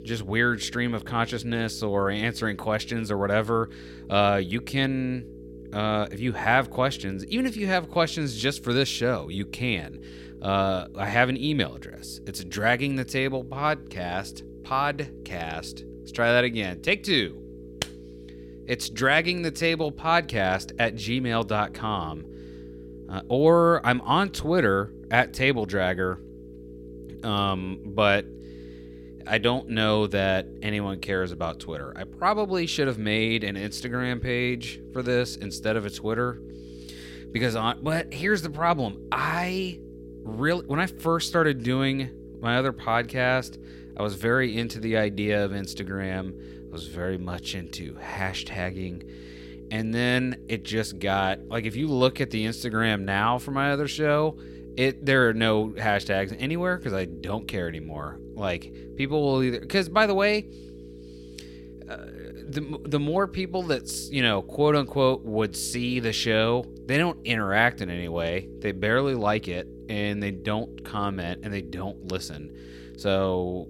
just weird stream of consciousness or answering questions or whatever uh, you can uh, if you have questions even if you have questions just for this show you can uh, i have an email address it's dragging the table podcast podcast let's try that again take two it's dragging the table podcast at gmail.com uh, or i'm on twitter at table dragger um, but i don't know that anyone cares about twitter i probably should have made an instagram page for this instead of a twitter because on but here's the problem i really when i first started doing my other podcast i was very into the idea of instagram i was very much into hashtagging and then it just got like if you look at the instagram now for my other show it There are no hashtags anywhere because I don't care anymore. Like, people will either. Because, by the way, uh, the the more people that, you know, quote unquote, would see the show, they don't interact in any way. They barely like it and they don't comment and they don't listen. So,